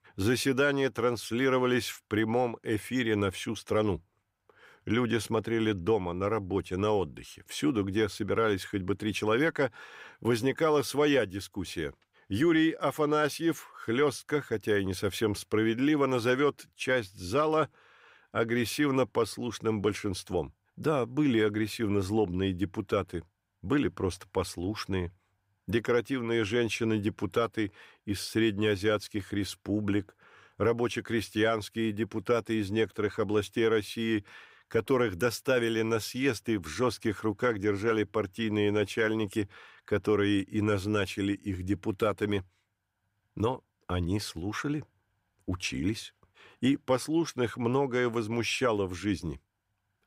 Заседания транслировались в прямом эфире на всю страну. Люди смотрели дома, на работе, на отдыхе. Всюду, где собирались хоть бы три человека, возникала своя дискуссия. Юрий Афанасьев хлестко, хотя и не совсем справедливо, назовет часть зала агрессивно послушным большинством. Да, были агрессивно злобные депутаты, были просто послушные декоративные женщины-депутаты из Среднеазиатских республик, рабоче-крестьянские депутаты из некоторых областей России, которых доставили на съезд и в жестких руках держали партийные начальники, которые и назначили их депутатами. Но они слушали, учились, и послушных многое возмущало в жизни.